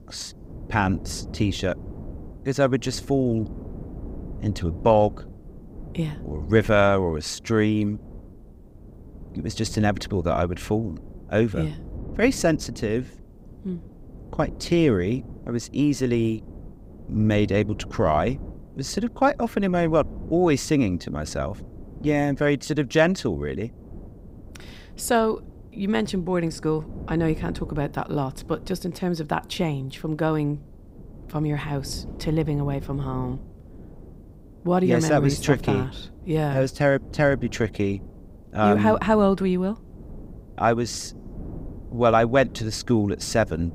pants, t shirt, because I would just fall into a bog yeah. or a river or a stream it was just inevitable that i would fall over yeah. very sensitive mm. quite teary i was easily made able to cry it was sort of quite often in my world always singing to myself yeah and very sort of gentle really so you mentioned boarding school i know you can't talk about that lot but just in terms of that change from going from your house to living away from home what do yeah, you memories of so that yes that was tricky that? yeah it was ter- terribly tricky um, you, how, how old were you, Will? I was, well, I went to the school at seven,